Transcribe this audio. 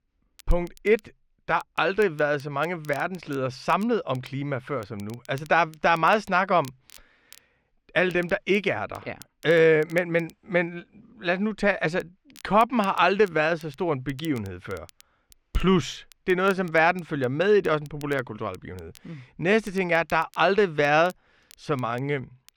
punkt et, der har aldrig været så mange verdensledere samlet om klima før som nu. Altså der, der er meget snak om alle dem der ikke er der, yeah. øh, men, men, men lad os nu tage, altså koppen har aldrig været så stor en begivenhed før. Plus det er noget, som verden følger med i. Det er også en populær kulturel begivenhed. Mm. Næste ting er, at der aldrig været så mange